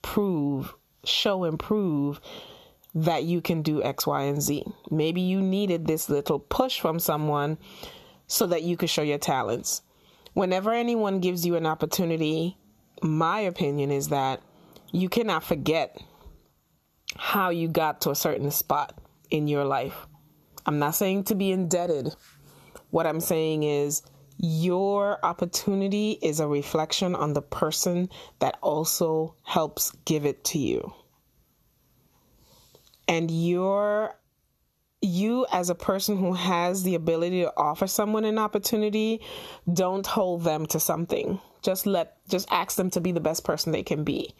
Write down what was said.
prove. Show and prove that you can do X, Y, and Z. Maybe you needed this little push from someone so that you could show your talents. Whenever anyone gives you an opportunity, my opinion is that you cannot forget how you got to a certain spot in your life. I'm not saying to be indebted, what I'm saying is. Your opportunity is a reflection on the person that also helps give it to you. And your you as a person who has the ability to offer someone an opportunity, don't hold them to something. Just let just ask them to be the best person they can be